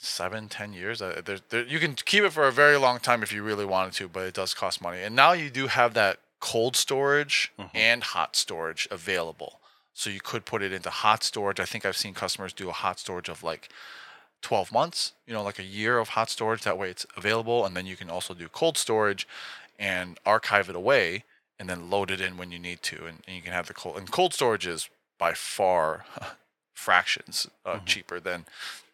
seven ten years uh, there, there you can keep it for a very long time if you really wanted to but it does cost money and now you do have that cold storage mm-hmm. and hot storage available so you could put it into hot storage i think i've seen customers do a hot storage of like 12 months you know like a year of hot storage that way it's available and then you can also do cold storage and archive it away and then load it in when you need to and, and you can have the cold and cold storage is by far fractions uh, mm-hmm. cheaper than